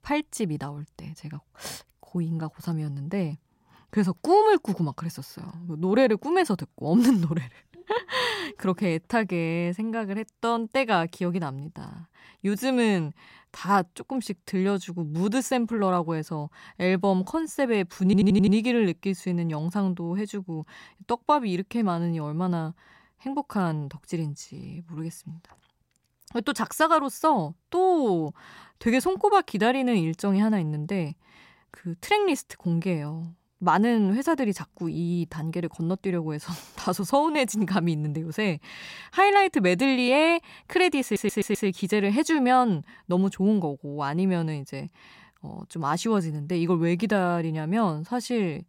팔집이 나올 때 제가 (고2인가) (고3이었는데) 그래서 꿈을 꾸고 막 그랬었어요. 노래를 꿈에서 듣고 없는 노래를. 그렇게 애타게 생각을 했던 때가 기억이 납니다. 요즘은 다 조금씩 들려주고 무드 샘플러라고 해서 앨범 컨셉의 분위기를 느낄 수 있는 영상도 해주고 떡밥이 이렇게 많으니 얼마나 행복한 덕질인지 모르겠습니다. 또 작사가로서 또 되게 손꼽아 기다리는 일정이 하나 있는데 그 트랙리스트 공개예요. 많은 회사들이 자꾸 이 단계를 건너뛰려고 해서 다소 서운해진 감이 있는데, 요새. 하이라이트 메들리에 크레딧을 기재를 해주면 너무 좋은 거고, 아니면은 이제, 어, 좀 아쉬워지는데, 이걸 왜 기다리냐면, 사실